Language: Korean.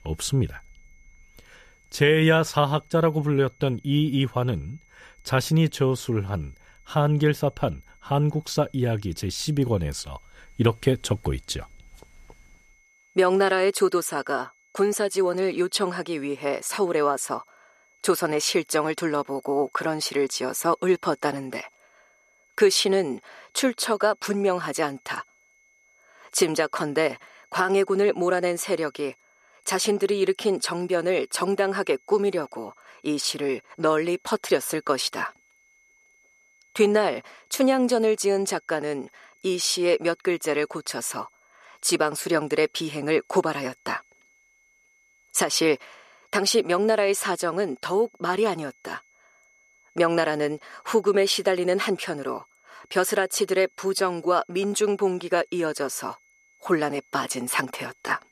없습니다. 제야 사학자라고 불렸던 이 이화는 자신이 저술한 한길사판 한국사 이야기 제12권에서 이렇게 적고 있죠. 명나라의 조도사가 군사 지원을 요청하기 위해 서울에 와서 조선의 실정을 둘러보고 그런 시를 지어서 읊었다는데 그 시는 출처가 분명하지 않다. 짐작컨대 광해군을 몰아낸 세력이 자신들이 일으킨 정변을 정당하게 꾸미려고 이 시를 널리 퍼뜨렸을 것이다. 뒷날 춘향전을 지은 작가는 이 시의 몇 글자를 고쳐서 지방 수령들의 비행을 고발하였다. 사실, 당시 명나라의 사정은 더욱 말이 아니었다. 명나라는 후금에 시달리는 한편으로 벼슬아치들의 부정과 민중봉기가 이어져서 혼란에 빠진 상태였다.